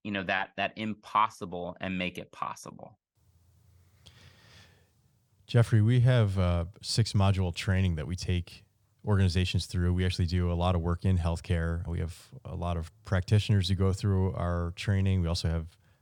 you know that that impossible and make it possible. Jeffrey, we have a uh, six module training that we take organizations through. We actually do a lot of work in healthcare. We have a lot of practitioners who go through our training. We also have